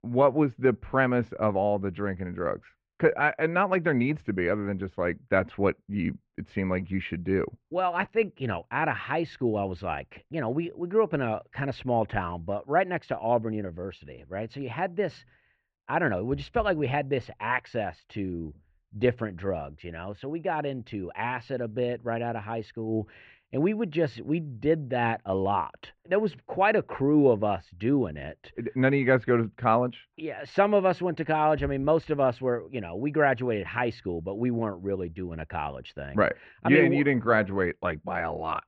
what was the premise of all the drinking and drugs Cause I, and not like there needs to be other than just like that's what you it seemed like you should do well i think you know out of high school i was like you know we, we grew up in a kind of small town but right next to auburn university right so you had this i don't know we just felt like we had this access to different drugs, you know. So we got into acid a bit right out of high school and we would just we did that a lot. There was quite a crew of us doing it. None of you guys go to college? Yeah, some of us went to college. I mean, most of us were, you know, we graduated high school, but we weren't really doing a college thing. Right. Yeah, and you didn't graduate like by a lot?